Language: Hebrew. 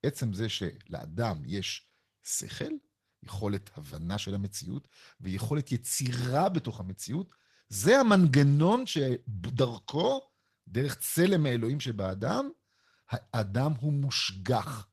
עצם זה שלאדם יש שכל, יכולת הבנה של המציאות ויכולת יצירה בתוך המציאות, זה המנגנון שבדרכו, דרך צלם האלוהים שבאדם, האדם הוא מושגח.